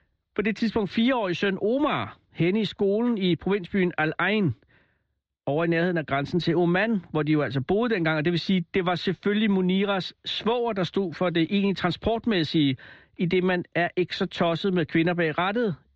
på det tidspunkt fireårige søn Omar hen i skolen i provinsbyen Al Ain, over i nærheden af grænsen til Oman, hvor de jo altså boede dengang, og det vil sige, det var selvfølgelig Muniras svår, der stod for det egentlig transportmæssige, i det man er ikke så tosset med kvinder bag rattet.